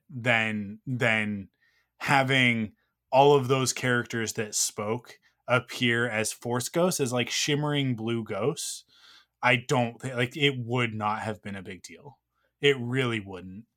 then then having all of those characters that spoke appear as force ghosts, as like shimmering blue ghosts, I don't think like it would not have been a big deal it really wouldn't